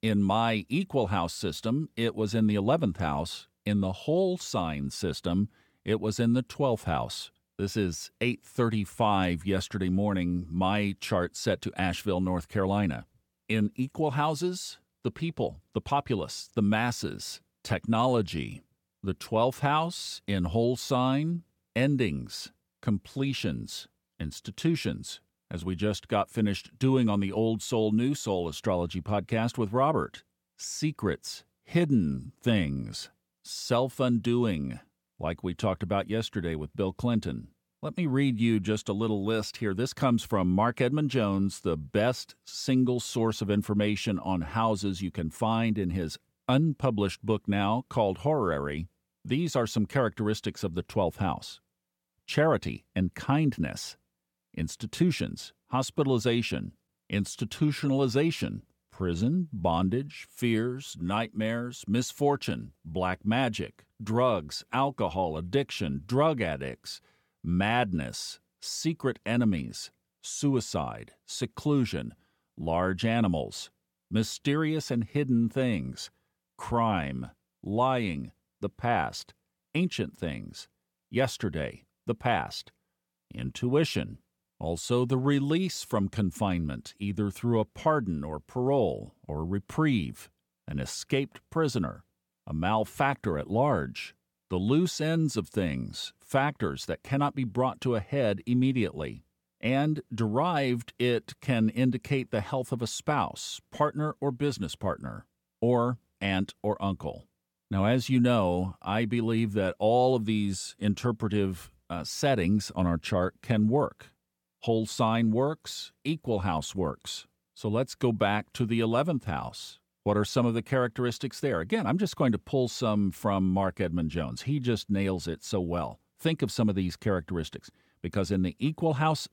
in my equal house system it was in the 11th house in the whole sign system it was in the 12th house this is 8:35 yesterday morning my chart set to Asheville North Carolina in equal houses, the people, the populace, the masses, technology. The 12th house in whole sign, endings, completions, institutions, as we just got finished doing on the Old Soul, New Soul Astrology Podcast with Robert. Secrets, hidden things, self undoing, like we talked about yesterday with Bill Clinton. Let me read you just a little list here. This comes from Mark Edmund Jones, the best single source of information on houses you can find in his unpublished book now called Horary. These are some characteristics of the 12th house charity and kindness, institutions, hospitalization, institutionalization, prison, bondage, fears, nightmares, misfortune, black magic, drugs, alcohol, addiction, drug addicts madness secret enemies suicide seclusion large animals mysterious and hidden things crime lying the past ancient things yesterday the past intuition also the release from confinement either through a pardon or parole or reprieve an escaped prisoner a malfactor at large the loose ends of things, factors that cannot be brought to a head immediately, and derived it can indicate the health of a spouse, partner, or business partner, or aunt or uncle. Now, as you know, I believe that all of these interpretive uh, settings on our chart can work. Whole sign works, equal house works. So let's go back to the 11th house. What are some of the characteristics there? Again, I'm just going to pull some from Mark Edmund Jones. He just nails it so well. Think of some of these characteristics because in the equal house